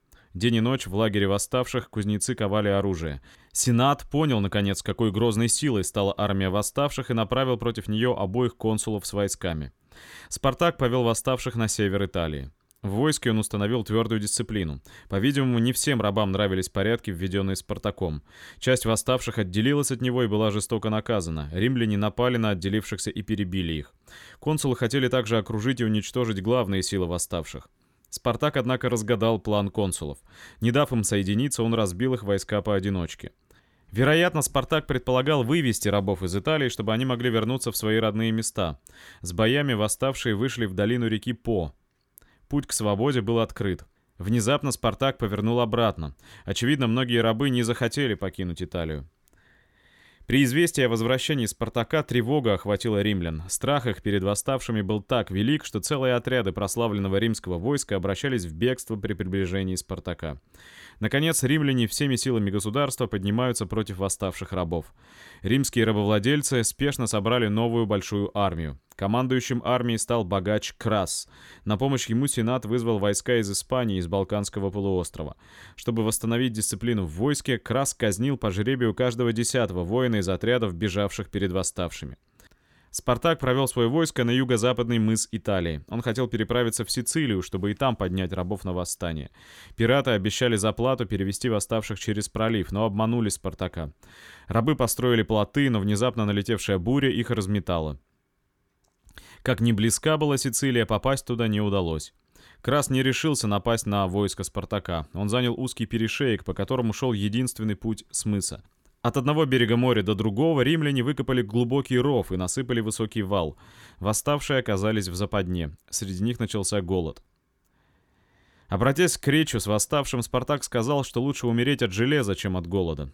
День и ночь в лагере восставших кузнецы ковали оружие. Сенат понял, наконец, какой грозной силой стала армия восставших и направил против нее обоих консулов с войсками. Спартак повел восставших на север Италии. В войске он установил твердую дисциплину. По-видимому, не всем рабам нравились порядки, введенные Спартаком. Часть восставших отделилась от него и была жестоко наказана. Римляне напали на отделившихся и перебили их. Консулы хотели также окружить и уничтожить главные силы восставших. Спартак, однако, разгадал план консулов. Не дав им соединиться, он разбил их войска поодиночке. Вероятно, Спартак предполагал вывести рабов из Италии, чтобы они могли вернуться в свои родные места. С боями восставшие вышли в долину реки По, путь к свободе был открыт. Внезапно Спартак повернул обратно. Очевидно, многие рабы не захотели покинуть Италию. При известии о возвращении Спартака тревога охватила римлян. Страх их перед восставшими был так велик, что целые отряды прославленного римского войска обращались в бегство при приближении Спартака. Наконец, римляне всеми силами государства поднимаются против восставших рабов. Римские рабовладельцы спешно собрали новую большую армию. Командующим армией стал богач Крас. На помощь ему Сенат вызвал войска из Испании, из Балканского полуострова. Чтобы восстановить дисциплину в войске, Крас казнил по жребию каждого десятого воина из отрядов, бежавших перед восставшими. Спартак провел свое войско на юго-западный мыс Италии. Он хотел переправиться в Сицилию, чтобы и там поднять рабов на восстание. Пираты обещали заплату, перевести восставших через пролив, но обманули Спартака. Рабы построили плоты, но внезапно налетевшая буря их разметала. Как ни близка была Сицилия, попасть туда не удалось. Крас не решился напасть на войско Спартака. Он занял узкий перешеек, по которому шел единственный путь смыса. От одного берега моря до другого римляне выкопали глубокий ров и насыпали высокий вал. Восставшие оказались в западне. Среди них начался голод. Обратясь к речу с восставшим, Спартак сказал, что лучше умереть от железа, чем от голода.